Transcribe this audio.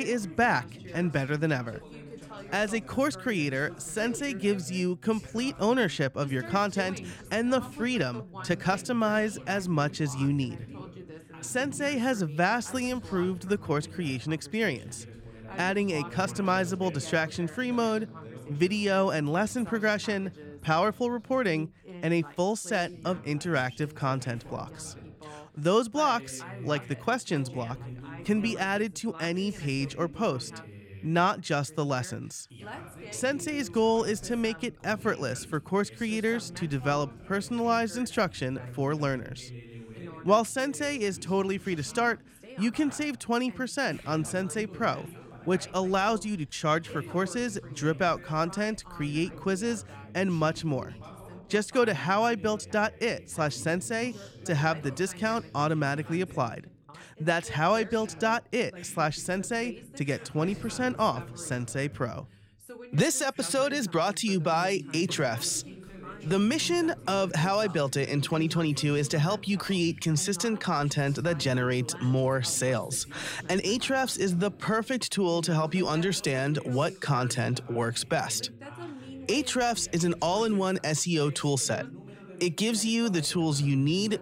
is back and better than ever. As a course creator, Sensei gives you complete ownership of your content and the freedom to customize as much as you need. Sensei has vastly improved the course creation experience, adding a customizable distraction free mode, video and lesson progression, powerful reporting. And a full set of interactive content blocks. Those blocks, like the questions block, can be added to any page or post, not just the lessons. Sensei's goal is to make it effortless for course creators to develop personalized instruction for learners. While Sensei is totally free to start, you can save 20% on Sensei Pro, which allows you to charge for courses, drip out content, create quizzes, and much more. Just go to howIbuilt.it slash Sensei to have the discount automatically applied. That's howIbuilt.it slash Sensei to get 20% off Sensei Pro. This episode is brought to you by HREFS. The mission of How I Built It in 2022 is to help you create consistent content that generates more sales. And HREFS is the perfect tool to help you understand what content works best hrefs is an all-in-one seo toolset it gives you the tools you need